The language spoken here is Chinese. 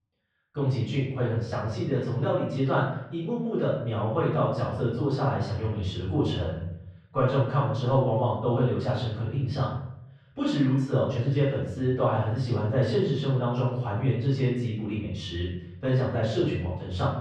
。宫崎骏会很详细的从料理阶段，一幕幕的描绘到角色坐下来享用美食的过程，观众看完之后往往都会留下深刻的印象。不止如此哦，全世界粉丝都还很喜欢在现实生活当中还原这些吉卜力美食，分享在社群网站上